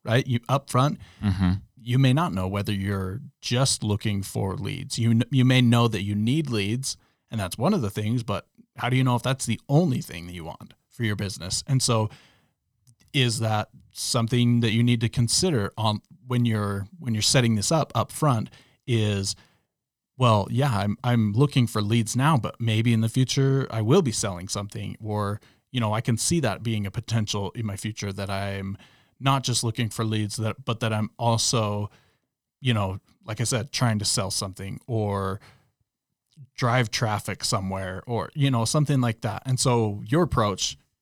right? You up front, mm-hmm. you may not know whether you're just looking for leads. You you may know that you need leads, and that's one of the things. But how do you know if that's the only thing that you want for your business? And so, is that something that you need to consider on when you're when you're setting this up up front? Is well, yeah, I'm I'm looking for leads now, but maybe in the future I will be selling something, or you know, I can see that being a potential in my future that I'm not just looking for leads that, but that I'm also, you know, like I said, trying to sell something or drive traffic somewhere, or you know, something like that. And so, your approach